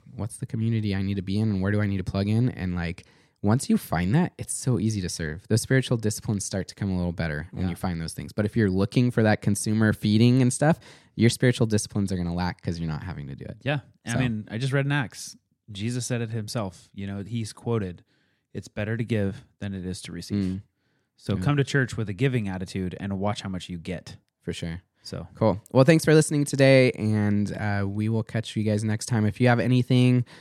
what's the community I need to be in and where do I need to plug in? And like, once you find that, it's so easy to serve. Those spiritual disciplines start to come a little better when yeah. you find those things. But if you're looking for that consumer feeding and stuff, your spiritual disciplines are going to lack because you're not having to do it. Yeah. So. I mean, I just read an Acts. Jesus said it himself. You know, he's quoted, it's better to give than it is to receive. Mm. So yeah. come to church with a giving attitude and watch how much you get. For sure. So cool. Well, thanks for listening today. And uh, we will catch you guys next time. If you have anything,